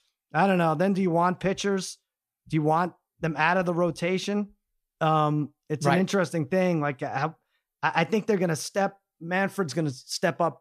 I don't know. Then do you want pitchers? Do you want them out of the rotation? Um, it's right. an interesting thing like how i think they're going to step manfred's going to step up